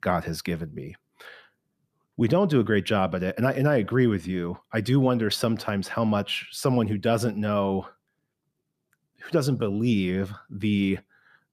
God has given me. We don't do a great job at it. And I, and I agree with you. I do wonder sometimes how much someone who doesn't know, who doesn't believe the,